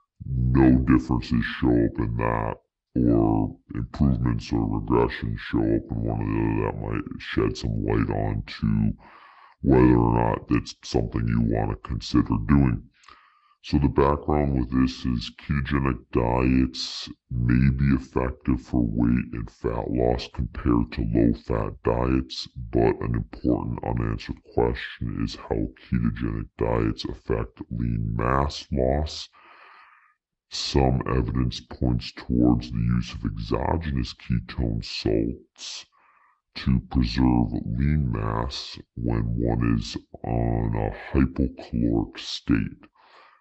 no differences show up in that or improvements or regressions show up in one or the other that might shed some light on to whether or not that's something you want to consider doing so, the background with this is ketogenic diets may be effective for weight and fat loss compared to low fat diets, but an important unanswered question is how ketogenic diets affect lean mass loss. Some evidence points towards the use of exogenous ketone salts to preserve lean mass when one is on a hypocaloric state.